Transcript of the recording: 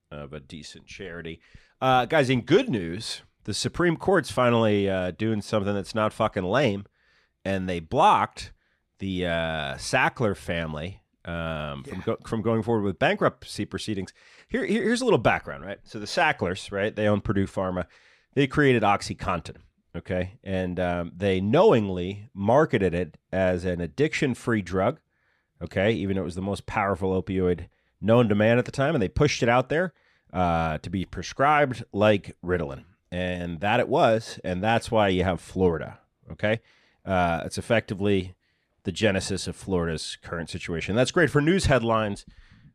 of a decent charity. Uh, guys, in good news, the Supreme Court's finally uh, doing something that's not fucking lame, and they blocked the uh Sackler family um from, yeah. go, from going forward with bankruptcy proceedings. Here, here, here's a little background, right? So the Sacklers, right? They own Purdue Pharma. They created OxyContin okay and um, they knowingly marketed it as an addiction-free drug okay even though it was the most powerful opioid known to man at the time and they pushed it out there uh, to be prescribed like ritalin and that it was and that's why you have florida okay uh, it's effectively the genesis of florida's current situation that's great for news headlines